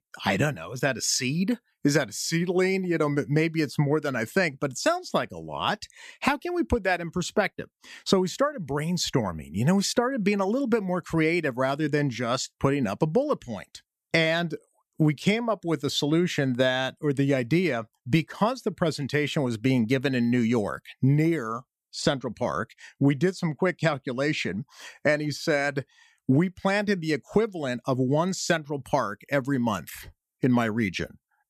I don't know. Is that a seed? Is that a seedling? You know, m- maybe it's more than I think, but it sounds like a lot. How can we put that in perspective? So we started brainstorming. You know, we started being a little bit more creative rather than just putting up a bullet point point. and. We came up with a solution that, or the idea, because the presentation was being given in New York near Central Park, we did some quick calculation. And he said, We planted the equivalent of one Central Park every month in my region.